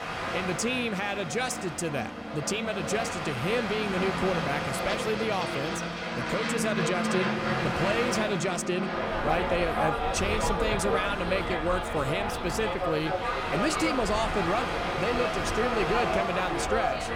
and the team had adjusted to that. The team had adjusted to him being the new quarterback, especially the offense. The coaches had adjusted, the plays had adjusted, right? They had changed some things around to make it work for him specifically. And this team was off and running. They looked extremely good coming down the stretch.